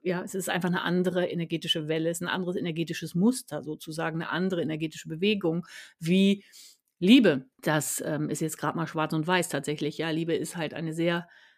ja, es ist einfach eine andere energetische Welle, es ist ein anderes energetisches Muster sozusagen, eine andere energetische Bewegung wie Liebe. Das ähm, ist jetzt gerade mal Schwarz und Weiß tatsächlich. Ja, Liebe ist halt eine sehr